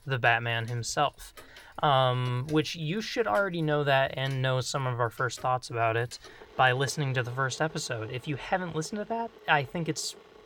the batman himself um, which you should already know that and know some of our first thoughts about it by listening to the first episode if you haven't listened to that i think it's